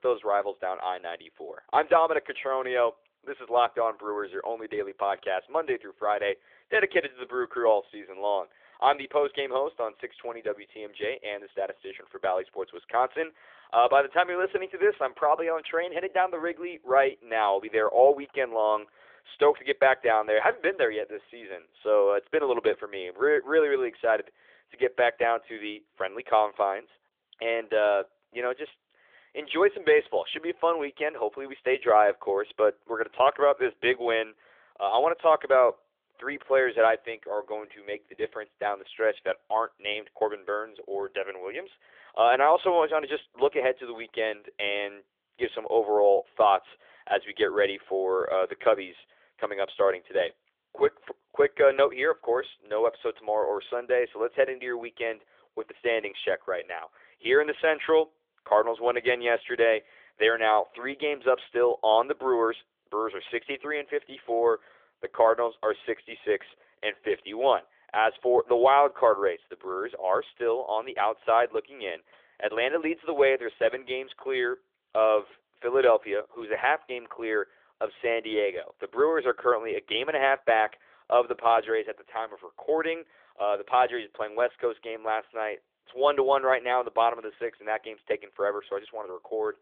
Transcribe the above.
those rivals down I 94. I'm Dominic Catronio. This is Locked On Brewers, your only daily podcast, Monday through Friday, dedicated to the Brew Crew all season long. I'm the post game host on 620 WTMJ and the statistician for Bally Sports Wisconsin. Uh, by the time you're listening to this, I'm probably on train headed down the Wrigley right now. I'll be there all weekend long. Stoked to get back down there. I haven't been there yet this season, so it's been a little bit for me. Re- really, really excited to get back down to the friendly confines. And, uh, you know, just enjoy some baseball. Should be a fun weekend. Hopefully, we stay dry, of course. But we're going to talk about this big win. Uh, I want to talk about three players that I think are going to make the difference down the stretch that aren't named Corbin Burns or Devin Williams. Uh, and I also want to just look ahead to the weekend and give some overall thoughts as we get ready for uh, the Cubbies coming up, starting today. Quick, quick uh, note here. Of course, no episode tomorrow or Sunday. So let's head into your weekend with the standings check right now. Here in the Central. Cardinals won again yesterday. They are now three games up still on the Brewers. Brewers are sixty three and fifty four. The Cardinals are sixty six and fifty one. As for the wild card race, the Brewers are still on the outside looking in. Atlanta leads the way. They're seven games clear of Philadelphia, who's a half game clear of San Diego. The Brewers are currently a game and a half back of the Padres at the time of recording. Uh, the Padres playing West Coast game last night. It's one to one right now in the bottom of the six, and that game's taking forever, so I just wanted to record